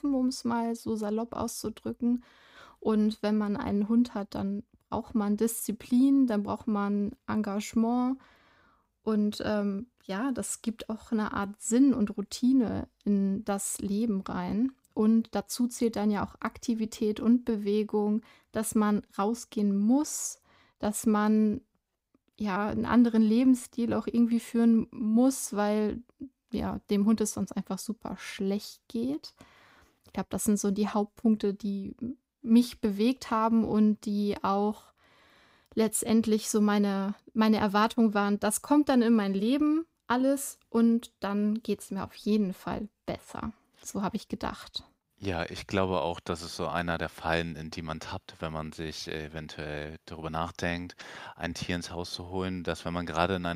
um es mal so salopp auszudrücken. Und wenn man einen Hund hat, dann braucht man Disziplin, dann braucht man Engagement. Und ähm, ja, das gibt auch eine Art Sinn und Routine in das Leben rein. Und dazu zählt dann ja auch Aktivität und Bewegung, dass man rausgehen muss, dass man ja einen anderen Lebensstil auch irgendwie führen muss, weil ja, dem Hund es sonst einfach super schlecht geht. Ich glaube, das sind so die Hauptpunkte, die mich bewegt haben und die auch letztendlich so meine, meine Erwartungen waren, das kommt dann in mein Leben alles und dann geht es mir auf jeden Fall besser. So habe ich gedacht. Ja, ich glaube auch, dass es so einer der Fallen, in die man tappt, wenn man sich eventuell darüber nachdenkt, ein Tier ins Haus zu holen, dass wenn man gerade in